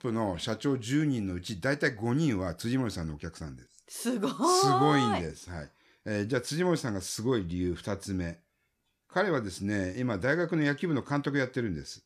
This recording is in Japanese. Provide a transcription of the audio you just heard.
のの社長人うすごいすごいんです。はい。えー、じゃあ、辻森さんがすごい理由、二つ目。彼はですね、今、大学の野球部の監督やってるんです